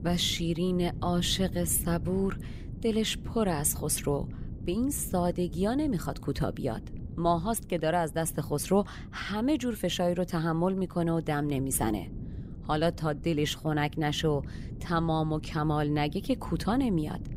و شیرین عاشق صبور دلش پر از خسرو به این سادگیانه میخواد نمیخواد کوتا بیاد ماهاست که داره از دست خسرو همه جور فشایی رو تحمل میکنه و دم نمیزنه حالا تا دلش خونک نشه و تمام و کمال نگه که کوتا نمیاد